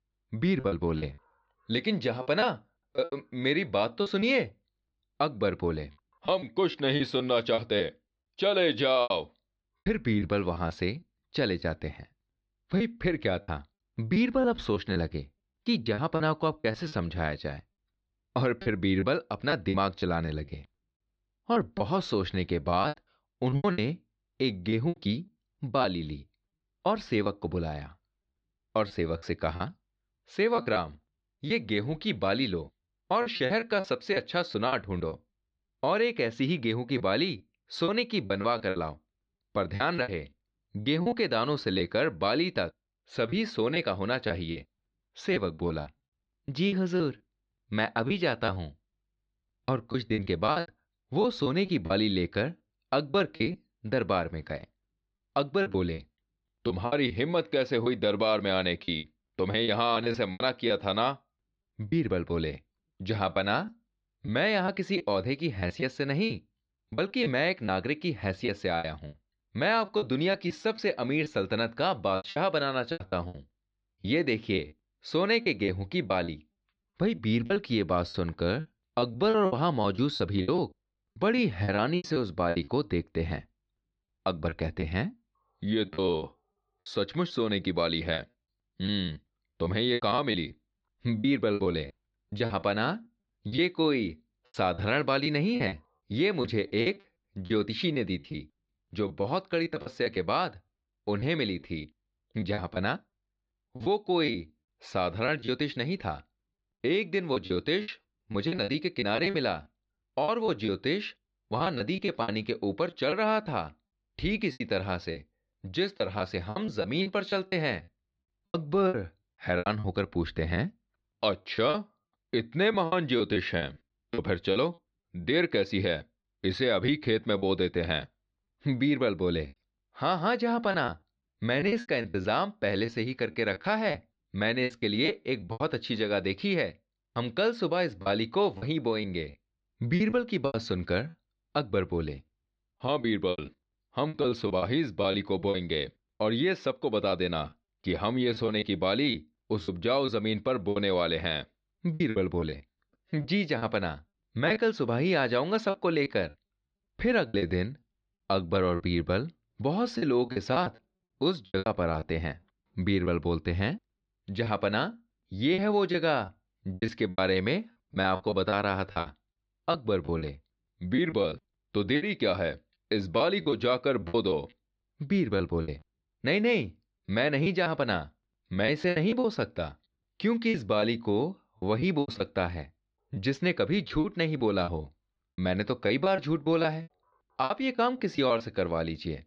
बीरबल बोले लेकिन जहां पना मेरी बात तो सुनिए अकबर बोले हम कुछ नहीं सुनना चाहते चले जाओ फिर बीरबल वहां से चले जाते हैं भाई फिर क्या था बीरबल अब सोचने लगे कि पनाह को आप कैसे समझाया जाए और फिर बीरबल अपना दिमाग चलाने लगे और बहुत सोचने के बाद उन्होंने एक गेहूं की बाली ली और सेवक को बुलाया और सेवक से कहा सेवक राम ये गेहूं की बाली लो और शहर का सबसे अच्छा सुना ढूंढो और एक ऐसी ही गेहूं की बाली सोने की बनवा कर लाओ पर ध्यान रहे गेहूं के दानों से लेकर बाली तक सभी सोने का होना चाहिए सेवक बोला जी हजूर मैं अभी जाता हूं और कुछ दिन के बाद वो सोने की बाली लेकर अकबर के दरबार में गए अकबर बोले तुम्हारी हिम्मत कैसे हुई दरबार में आने की तुम्हें यहां आने से मना किया था ना बीरबल बोले जहां पना? मैं यहां किसी औधे की हैसियत से नहीं बल्कि मैं एक नागरिक की हैसियत से आया हूं मैं आपको दुनिया की सबसे अमीर सल्तनत का बादशाह बनाना चाहता हूं ये देखिए सोने के गेहूं की बाली भाई बीरबल की ये बात सुनकर अकबर और वहां मौजूद सभी लोग बड़ी हैरानी से उस बाली को देखते हैं अकबर कहते हैं ये, तो है। तो ये कहा मिली बीरबल बोले जहां पना ये कोई साधारण बाली नहीं है ये मुझे एक ज्योतिषी ने दी थी जो बहुत कड़ी तपस्या के बाद उन्हें मिली थी जहां पना वो कोई साधारण ज्योतिष नहीं था एक दिन वो ज्योतिष मुझे नदी के किनारे मिला और वो ज्योतिष वहां नदी के पानी के ऊपर चल रहा था ठीक इसी तरह से जिस तरह से हम जमीन पर चलते हैं अकबर हैरान होकर पूछते हैं अच्छा इतने महान ज्योतिष हैं तो फिर चलो देर कैसी है इसे अभी खेत में बो देते हैं बीरबल बोले हां हां जहां पना मैंने इसका इंतजाम पहले से ही करके रखा है मैंने इसके लिए एक बहुत अच्छी जगह देखी है हम कल सुबह इस बाली को वहीं बोएंगे बीरबल की बात सुनकर अकबर बोले हाँ बीरबल हम कल सुबह ही इस बाली को बोएंगे और ये सबको बता देना कि हम ये सोने की बाली उस उपजाऊ जमीन पर बोने वाले हैं बीरबल बोले जी जहां पना, मैं कल सुबह ही आ जाऊंगा सबको लेकर फिर अगले दिन अकबर और बीरबल बहुत से लोगों के साथ उस जगह पर आते हैं बीरबल बोलते हैं जहा पना ये है वो जगह जिसके बारे में मैं आपको बता रहा था अकबर बोले बीरबल तो देरी क्या है इस बाली को जाकर बो दो बीरबल बोले नहीं नहीं मैं नहीं जहां पना मैं इसे नहीं बो सकता क्योंकि इस बाली को वही बो सकता है जिसने कभी झूठ नहीं बोला हो मैंने तो कई बार झूठ बोला है आप ये काम किसी और से करवा लीजिए